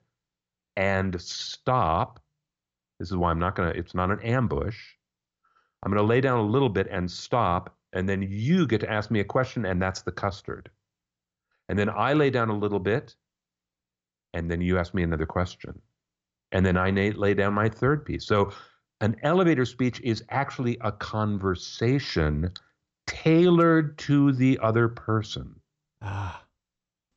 and stop. this is why i'm not going to, it's not an ambush. i'm going to lay down a little bit and stop, and then you get to ask me a question, and that's the custard. And then I lay down a little bit, and then you ask me another question. And then I lay down my third piece. So, an elevator speech is actually a conversation tailored to the other person. Uh,